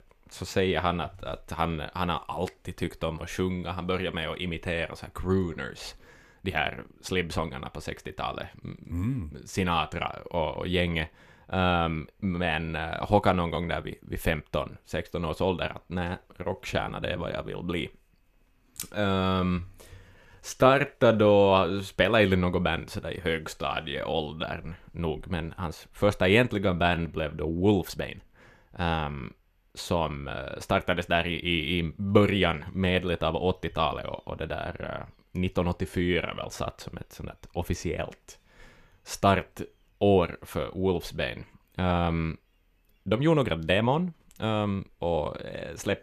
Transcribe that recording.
så säger han att, att han, han har alltid tyckt om att sjunga. Han börjar med att imitera så här crooners. De här slibbsångarna på 60-talet. Mm. Sinatra och, och gänge. Um, men uh, hocka någon gång där vid, vid 15-16 års ålder, att nä rockstjärna det är vad jag vill bli. Um, Startade då, spelade i något band sådär i högstadieåldern nog, men hans första egentliga band blev då Wolvesbane, um, som startades där i, i, i början, medlet av 80-talet, och, och det där uh, 1984 väl satt som ett sådant officiellt startår för Wolfsbane. Um, de gjorde några demon um, och